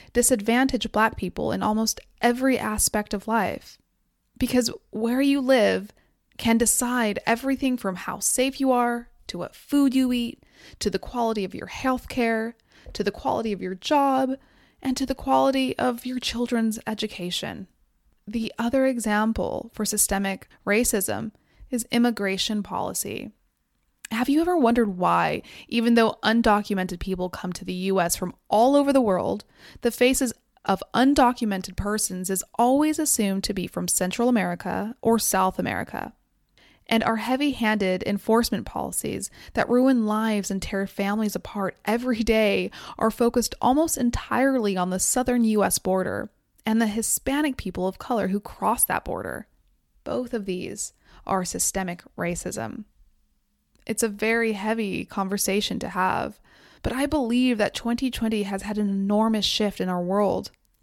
disadvantage black people in almost every aspect of life? Because where you live can decide everything from how safe you are, to what food you eat, to the quality of your health care, to the quality of your job, and to the quality of your children's education. The other example for systemic racism is immigration policy. Have you ever wondered why, even though undocumented people come to the US from all over the world, the faces of undocumented persons is always assumed to be from Central America or South America? And our heavy handed enforcement policies that ruin lives and tear families apart every day are focused almost entirely on the southern US border. And the Hispanic people of color who cross that border. Both of these are systemic racism. It's a very heavy conversation to have, but I believe that 2020 has had an enormous shift in our world.